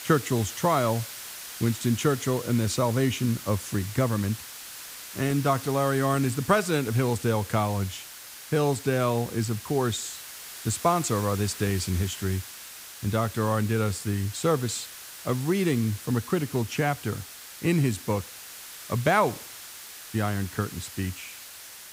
Churchill's Trial Winston Churchill and the Salvation of Free Government. And Dr. Larry Arne is the president of Hillsdale College. Hillsdale is, of course, the sponsor of our This Days in History. And Dr. Arne did us the service of reading from a critical chapter in his book about the Iron Curtain speech.